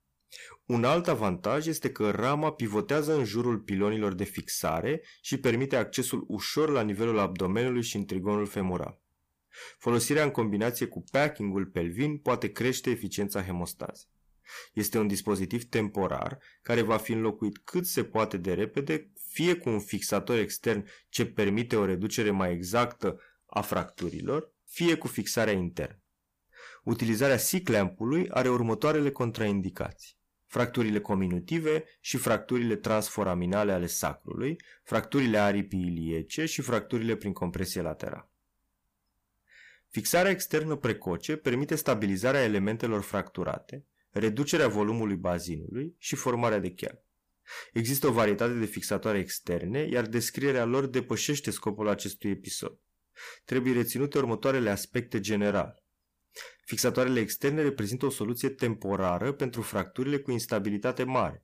Un alt avantaj este că rama pivotează în jurul pilonilor de fixare și permite accesul ușor la nivelul abdomenului și în trigonul femoral. Folosirea în combinație cu packingul pelvin poate crește eficiența hemostazei. Este un dispozitiv temporar care va fi înlocuit cât se poate de repede, fie cu un fixator extern ce permite o reducere mai exactă a fracturilor, fie cu fixarea internă. Utilizarea c ului are următoarele contraindicații fracturile cominutive și fracturile transforaminale ale sacrului, fracturile aripii iliece și fracturile prin compresie laterală. Fixarea externă precoce permite stabilizarea elementelor fracturate, reducerea volumului bazinului și formarea de chel. Există o varietate de fixatoare externe, iar descrierea lor depășește scopul acestui episod. Trebuie reținute următoarele aspecte generale. Fixatoarele externe reprezintă o soluție temporară pentru fracturile cu instabilitate mare,